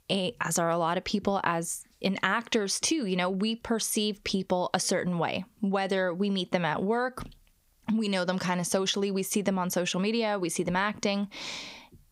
a, as are a lot of people as in actors too you know we perceive people a certain way whether we meet them at work we know them kind of socially we see them on social media we see them acting